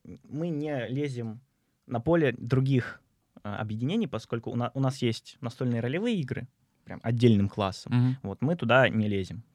мы не лезем на поле других объединений, поскольку у нас есть настольные ролевые игры, отдельным классом угу. вот мы туда не лезем